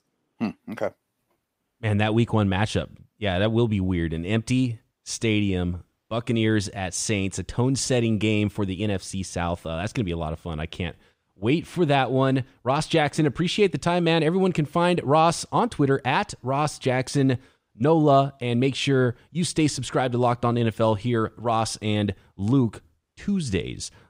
Hmm, okay, and that week one matchup, yeah, that will be weird—an empty stadium, Buccaneers at Saints—a tone-setting game for the NFC South. Uh, that's going to be a lot of fun. I can't wait for that one. Ross Jackson, appreciate the time, man. Everyone can find Ross on Twitter at Ross Jackson and make sure you stay subscribed to Locked On NFL here, Ross and Luke Tuesdays.